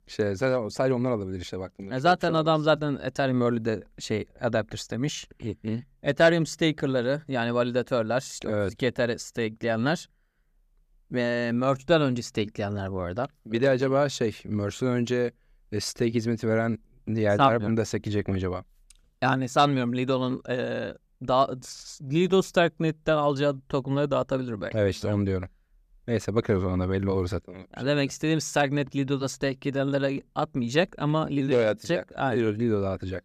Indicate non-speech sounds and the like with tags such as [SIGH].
Şey, zaten sadece onlar alabilir işte bak. E, zaten adam zaten Ethereum de şey adapter demiş. [LAUGHS] Ethereum staker'ları yani validatörler. Işte evet. Ethereum stakeleyenler. Ve Merch'den önce stakeleyenler bu arada. Bir de acaba şey Merch'den önce stake hizmeti veren diğer tarafını bunu sekecek mi da acaba? Yani sanmıyorum Lido'nun... E, da, Lido Starknet'ten alacağı tokenları dağıtabilir belki. Evet işte evet. onu diyorum. Neyse bakıyoruz ona belli olur zaten. Yani işte. Demek istediğim StarNet lidoda atmayacak ama Lido [LAUGHS] atacak. Lidoda atacak.